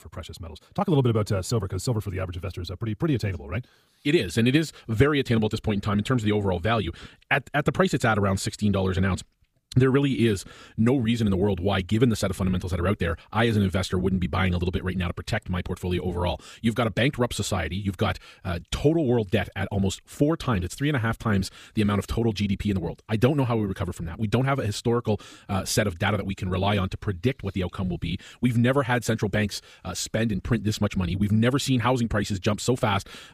precious metals. Talk a little bit about uh, silver cuz silver for the average investor is uh, pretty pretty attainable, right? It is, and it is very attainable at this point in time in terms of the overall value. At at the price it's at around $16 an ounce. There really is no reason in the world why given the set of fundamentals that are out there, I as an investor wouldn't be buying a little bit right now to protect my portfolio overall. You've got a bankrupt society, you've got uh, total world debt at almost four times it's three and a half times the amount of total GDP in the world I don't know how we recover from that we don't have a historical uh, set of data that we can rely on to predict what the outcome will be we've never had central banks uh, spend and print this much money we've never seen housing prices jump so fast